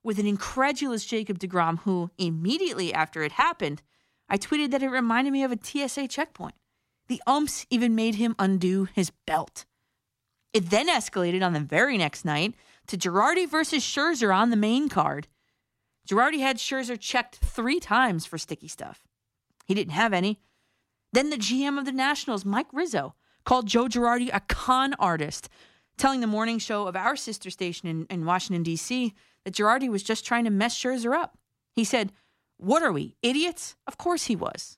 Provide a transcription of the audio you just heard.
with an incredulous Jacob deGrom who immediately after it happened, I tweeted that it reminded me of a TSA checkpoint. The umps even made him undo his belt. It then escalated on the very next night to Girardi versus Scherzer on the main card. Girardi had Scherzer checked three times for sticky stuff. He didn't have any. Then the GM of the Nationals, Mike Rizzo, called Joe Girardi a con artist, telling the morning show of our sister station in, in Washington, D.C., that Girardi was just trying to mess Scherzer up. He said, What are we, idiots? Of course he was.